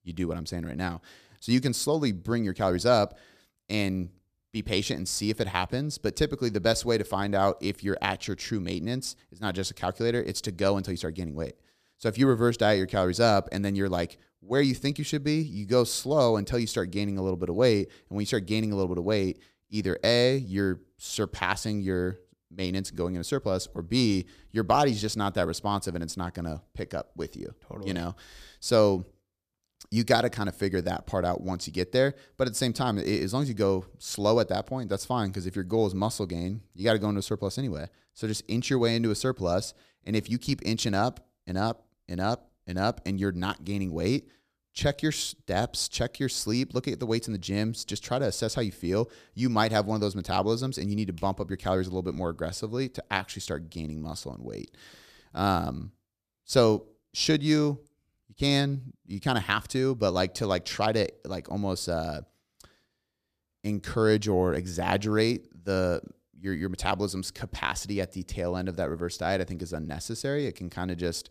you do what i'm saying right now so you can slowly bring your calories up and be patient and see if it happens but typically the best way to find out if you're at your true maintenance is not just a calculator it's to go until you start gaining weight so if you reverse diet your calories up and then you're like where you think you should be you go slow until you start gaining a little bit of weight and when you start gaining a little bit of weight either a you're surpassing your maintenance and going into surplus or b your body's just not that responsive and it's not going to pick up with you totally you know so you got to kind of figure that part out once you get there. But at the same time, it, as long as you go slow at that point, that's fine. Because if your goal is muscle gain, you got to go into a surplus anyway. So just inch your way into a surplus. And if you keep inching up and up and up and up and you're not gaining weight, check your steps, check your sleep, look at the weights in the gyms, just try to assess how you feel. You might have one of those metabolisms and you need to bump up your calories a little bit more aggressively to actually start gaining muscle and weight. Um, so, should you? You can, you kind of have to, but like to like try to like almost uh, encourage or exaggerate the your your metabolism's capacity at the tail end of that reverse diet. I think is unnecessary. It can kind of just,